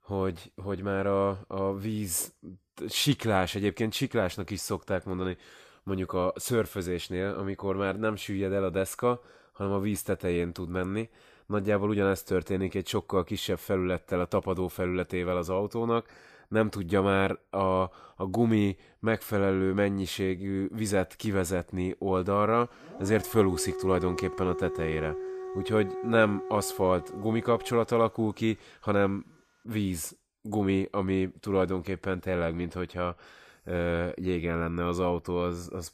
hogy, hogy már a, a víz siklás, egyébként siklásnak is szokták mondani mondjuk a szörfözésnél, amikor már nem süllyed el a deszka, hanem a víz tetején tud menni. Nagyjából ugyanezt történik egy sokkal kisebb felülettel, a tapadó felületével az autónak, nem tudja már a, a gumi megfelelő mennyiségű vizet kivezetni oldalra, ezért fölúszik tulajdonképpen a tetejére. Úgyhogy nem aszfalt-gumi kapcsolat alakul ki, hanem víz-gumi, ami tulajdonképpen tényleg, mintha jégen lenne az autó, az, az